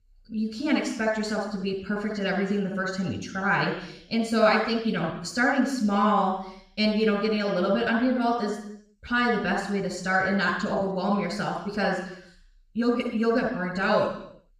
you can't expect yourself to be perfect at everything the first time you try and so i think you know starting small and you know getting a little bit under your belt is probably the best way to start and not to overwhelm yourself because you'll get you'll get burnt out